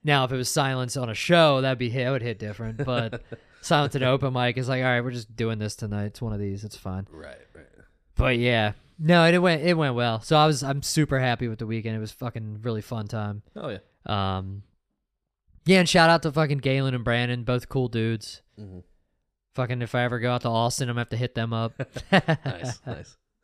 now, if it was silence on a show, that'd be hit, that Would hit different. But silence at open mic is like, all right, we're just doing this tonight. It's one of these. It's fine. Right. But yeah, no, it went it went well. So I was I'm super happy with the weekend. It was fucking really fun time. Oh yeah. Um, yeah, and shout out to fucking Galen and Brandon, both cool dudes. Mm-hmm. Fucking if I ever go out to Austin, I'm going to have to hit them up. nice,